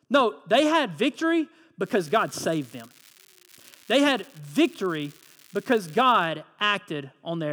No, they had victory because God saved them. They had victory because God acted on